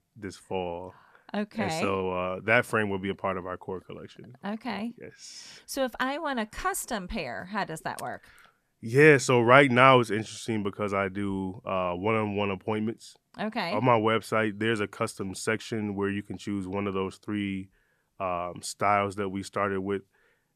this fall. Okay. And so, uh, that frame will be a part of our core collection. Okay. Yes. So, if I want a custom pair, how does that work? Yeah. So right now, it's interesting because I do one on one appointments. Okay. On my website, there's a custom section where you can choose one of those three um, styles that we started with.